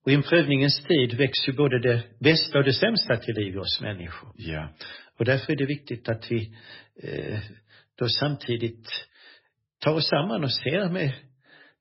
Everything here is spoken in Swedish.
Och i en prövningens tid växer både det bästa och det sämsta till liv i oss människor. Yeah. Och därför är det viktigt att vi eh, då samtidigt tar oss samman och ser med,